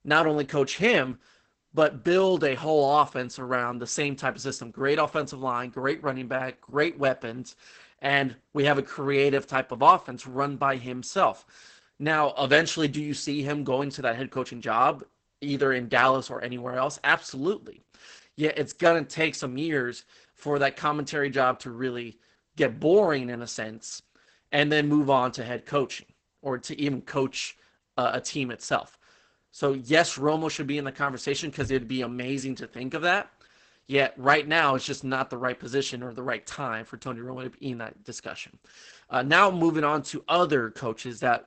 Not only coach him, but build a whole offense around the same type of system great offensive line, great running back, great weapons. And we have a creative type of offense run by himself. Now, eventually, do you see him going to that head coaching job? Either in Dallas or anywhere else? Absolutely. Yet it's gonna take some years for that commentary job to really get boring in a sense and then move on to head coaching or to even coach a team itself. So, yes, Romo should be in the conversation because it'd be amazing to think of that. Yet right now it's just not the right position or the right time for Tony Romo to be in that discussion. Uh, now, moving on to other coaches that